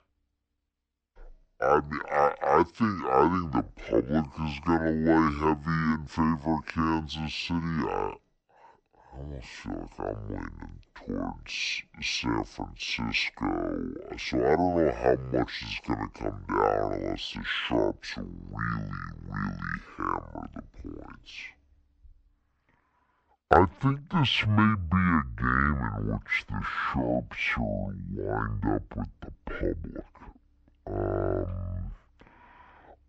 I mean, I, I think I think the public is going to lay heavy in favor of Kansas City. I, I almost feel like I'm leaning towards San Francisco. So I don't know how much is going to come down unless the Sharps really, really hammer the points. I think this may be a game in which the Sharps are lined up with the public. Um